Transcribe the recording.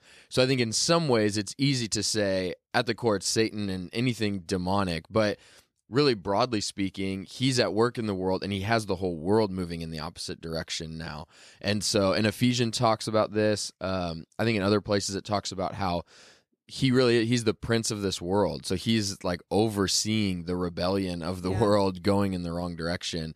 so i think in some ways it's easy to say at the court satan and anything demonic but really broadly speaking he's at work in the world and he has the whole world moving in the opposite direction now and so in ephesians talks about this um, i think in other places it talks about how he really he's the prince of this world so he's like overseeing the rebellion of the yeah. world going in the wrong direction